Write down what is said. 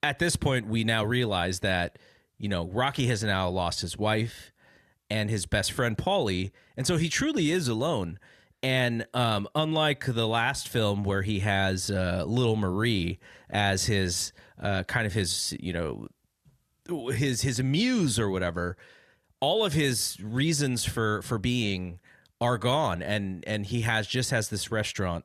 at this point, we now realize that, you know, Rocky has' now lost his wife and his best friend Paulie. And so he truly is alone and, um, unlike the last film where he has uh little Marie as his uh kind of his you know his his muse or whatever, all of his reasons for for being are gone and and he has just has this